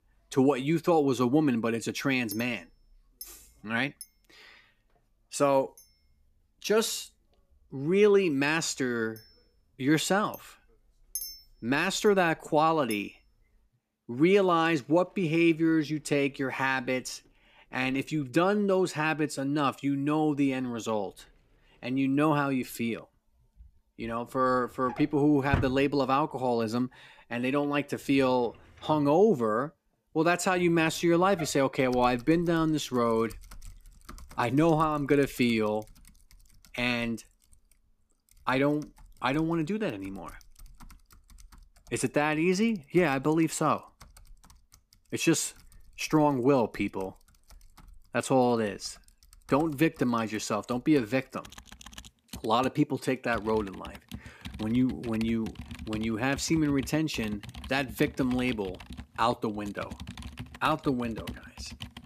to what you thought was a woman but it's a trans man All right so just really master yourself master that quality realize what behaviors you take your habits and if you've done those habits enough you know the end result and you know how you feel you know for for people who have the label of alcoholism and they don't like to feel hung over well that's how you master your life you say okay well I've been down this road I know how I'm going to feel and I don't I don't want to do that anymore is it that easy? Yeah, I believe so. It's just strong will, people. That's all it is. Don't victimize yourself. Don't be a victim. A lot of people take that road in life. When you when you when you have semen retention, that victim label out the window. Out the window, guys.